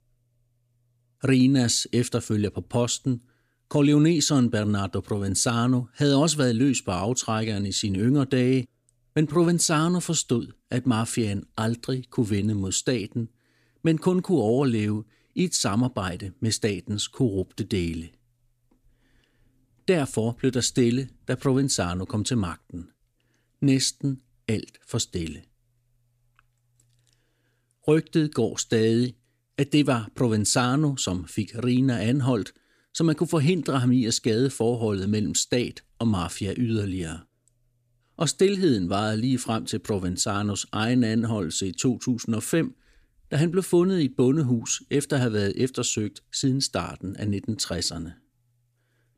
Rinas efterfølger på posten, korleoneseren Bernardo Provenzano, havde også været løs på aftrækkeren i sine yngre dage, men Provenzano forstod, at mafiaen aldrig kunne vinde mod staten, men kun kunne overleve i et samarbejde med statens korrupte dele. Derfor blev der stille, da Provenzano kom til magten. Næsten alt for stille. Rygtet går stadig, at det var Provenzano, som fik Rina anholdt, så man kunne forhindre ham i at skade forholdet mellem stat og mafia yderligere. Og stillheden varede lige frem til Provenzanos egen anholdelse i 2005, da han blev fundet i et bondehus efter at have været eftersøgt siden starten af 1960'erne.